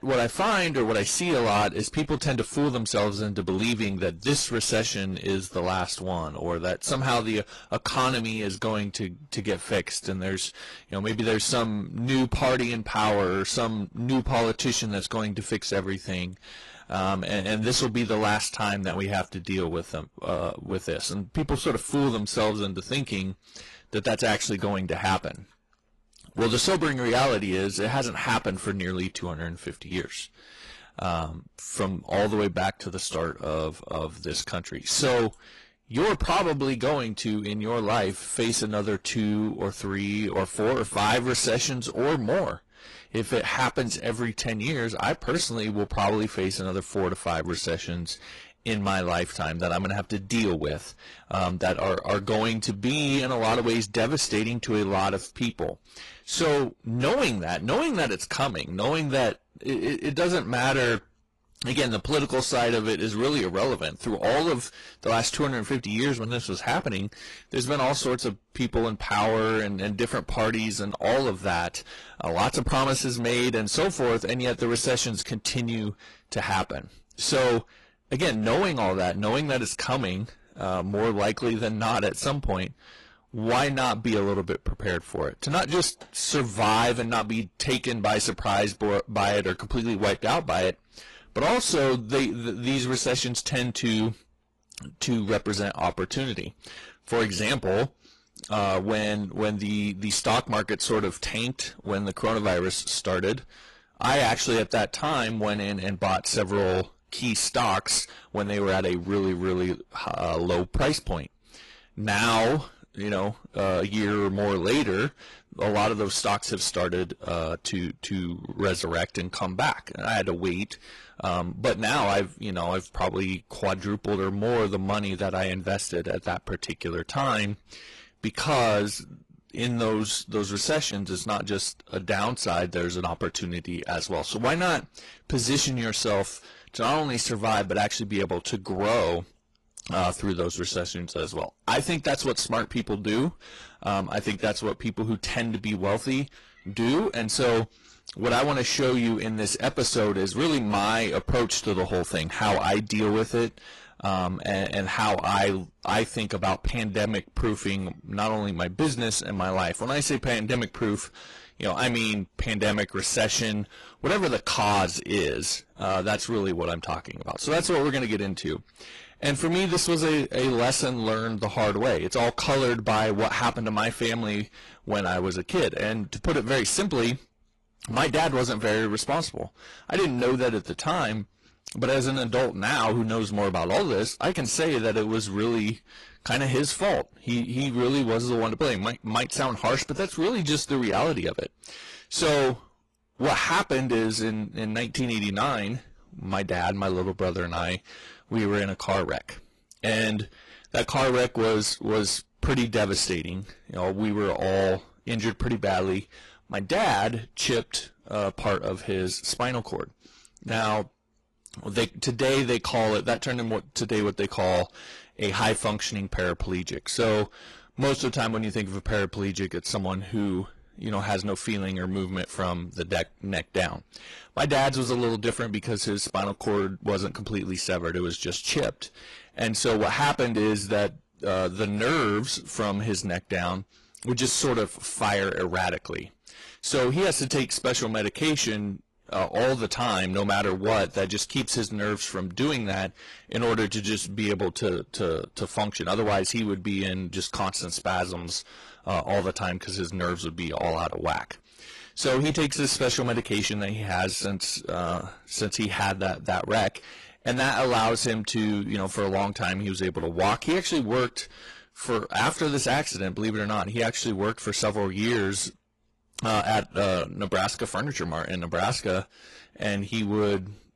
what I find or what I see a lot is people tend to fool themselves into believing that this recession is the last one or that somehow the economy is going to, to get fixed. And there's, you know, maybe there's some new party in power or some new politician that's going to fix everything. Um, and, and this will be the last time that we have to deal with, them, uh, with this. And people sort of fool themselves into thinking that that's actually going to happen. Well, the sobering reality is it hasn't happened for nearly 250 years um, from all the way back to the start of, of this country. So, you're probably going to, in your life, face another two or three or four or five recessions or more. If it happens every 10 years, I personally will probably face another four to five recessions in my lifetime that i'm going to have to deal with um, that are are going to be in a lot of ways devastating to a lot of people so knowing that knowing that it's coming knowing that it, it doesn't matter again the political side of it is really irrelevant through all of the last 250 years when this was happening there's been all sorts of people in power and, and different parties and all of that uh, lots of promises made and so forth and yet the recessions continue to happen so Again, knowing all that, knowing that it's coming uh, more likely than not at some point, why not be a little bit prepared for it? To not just survive and not be taken by surprise by it or completely wiped out by it, but also they th- these recessions tend to to represent opportunity. For example, uh, when when the the stock market sort of tanked when the coronavirus started, I actually at that time went in and bought several. Key stocks when they were at a really, really uh, low price point. Now, you know, uh, a year or more later, a lot of those stocks have started uh, to to resurrect and come back. And I had to wait, um, but now I've, you know, I've probably quadrupled or more the money that I invested at that particular time because in those those recessions it's not just a downside there's an opportunity as well so why not position yourself to not only survive but actually be able to grow uh, through those recessions as well i think that's what smart people do um, i think that's what people who tend to be wealthy do and so what i want to show you in this episode is really my approach to the whole thing how i deal with it um, and, and how I, I think about pandemic proofing not only my business and my life. When I say pandemic proof, you know, I mean pandemic, recession, whatever the cause is. Uh, that's really what I'm talking about. So that's what we're going to get into. And for me, this was a, a lesson learned the hard way. It's all colored by what happened to my family when I was a kid. And to put it very simply, my dad wasn't very responsible. I didn't know that at the time. But as an adult now who knows more about all this, I can say that it was really kind of his fault. He, he really was the one to blame. Might, might sound harsh, but that's really just the reality of it. So what happened is in, in 1989, my dad, my little brother and I, we were in a car wreck and that car wreck was, was pretty devastating. You know, we were all injured pretty badly. My dad chipped a uh, part of his spinal cord. Now, well, they today they call it that turned into today what they call a high functioning paraplegic. So most of the time when you think of a paraplegic it's someone who, you know, has no feeling or movement from the neck down. My dad's was a little different because his spinal cord wasn't completely severed, it was just chipped. And so what happened is that uh, the nerves from his neck down would just sort of fire erratically. So he has to take special medication uh, all the time no matter what that just keeps his nerves from doing that in order to just be able to to to function otherwise he would be in just constant spasms uh, all the time because his nerves would be all out of whack so he takes this special medication that he has since uh since he had that that wreck and that allows him to you know for a long time he was able to walk he actually worked for after this accident believe it or not he actually worked for several years uh at uh Nebraska Furniture Mart in Nebraska and he would